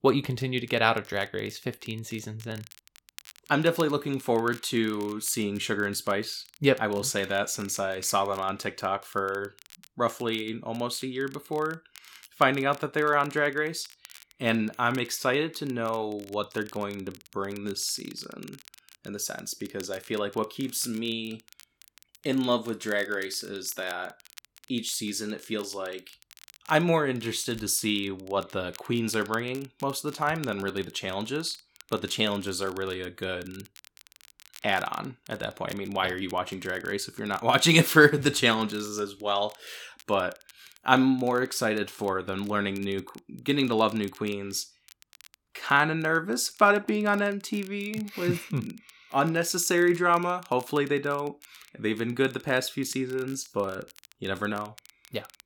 what you continue to get out of Drag Race fifteen seasons in i'm definitely looking forward to seeing sugar and spice yep i will say that since i saw them on tiktok for roughly almost a year before finding out that they were on drag race and i'm excited to know what they're going to bring this season in the sense because i feel like what keeps me in love with drag race is that each season it feels like i'm more interested to see what the queens are bringing most of the time than really the challenges but the challenges are really a good add on at that point. I mean, why are you watching Drag Race if you're not watching it for the challenges as well? But I'm more excited for them learning new, getting to love new queens. Kind of nervous about it being on MTV with unnecessary drama. Hopefully they don't. They've been good the past few seasons, but you never know. Yeah.